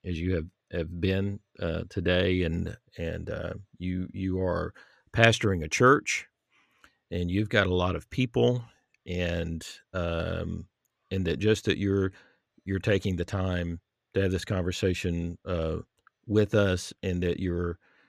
as you have, have been uh, today and and uh, you you are pastoring a church and you've got a lot of people and um, and that just that're you're, you're taking the time to have this conversation uh, with us and that you're,